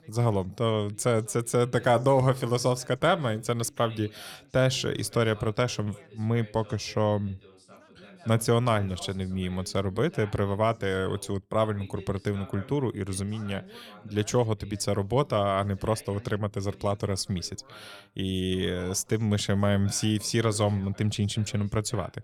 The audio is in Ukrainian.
загалом, то це, це, це, це така довга філософська тема, і це насправді теж історія про те, що ми поки що. Національно ще не вміємо це робити, прививати оцю от правильну корпоративну культуру і розуміння, для чого тобі ця робота, а не просто отримати зарплату раз в місяць. І з тим ми ще маємо всі всі разом над тим чи іншим чином працювати